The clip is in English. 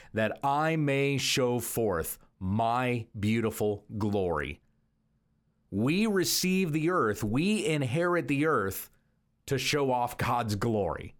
that I may show forth. My beautiful glory. We receive the earth, we inherit the earth to show off God's glory.